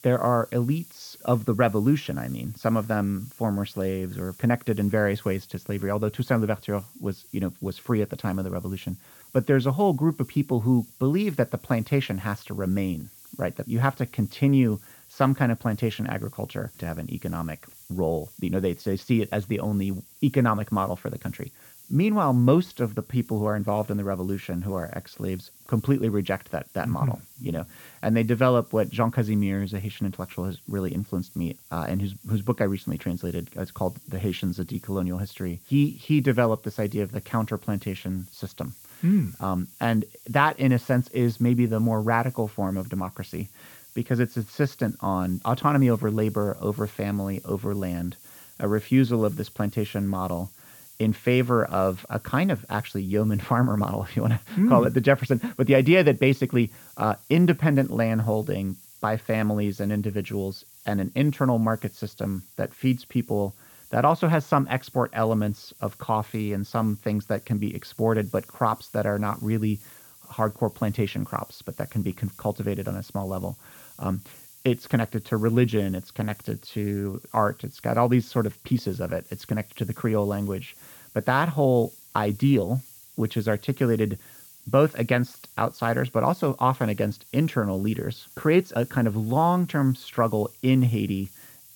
there are elites of the revolution i mean some of them former slaves or connected in various ways to slavery although toussaint l'ouverture was you know was free at the time of the revolution but there's a whole group of people who believe that the plantation has to remain right that you have to continue some kind of plantation agriculture to have an economic role you know they, they see it as the only economic model for the country Meanwhile, most of the people who are involved in the revolution, who are ex-slaves, completely reject that that mm-hmm. model, you know, and they develop what Jean Casimir, who's a Haitian intellectual, has really influenced me, uh, and his, whose book I recently translated. is called *The Haitians: A Decolonial History*. He he developed this idea of the counter-plantation system, mm. um, and that, in a sense, is maybe the more radical form of democracy, because it's insistent on autonomy over labor, over family, over land, a refusal of this plantation model. In favor of a kind of actually yeoman farmer model, if you want to mm. call it the Jefferson, but the idea that basically uh, independent land holding by families and individuals and an internal market system that feeds people, that also has some export elements of coffee and some things that can be exported, but crops that are not really hardcore plantation crops, but that can be cultivated on a small level. Um, it's connected to religion, it's connected to art, it's got all these sort of pieces of it. It's connected to the Creole language. But that whole ideal, which is articulated both against outsiders, but also often against internal leaders, creates a kind of long-term struggle in Haiti,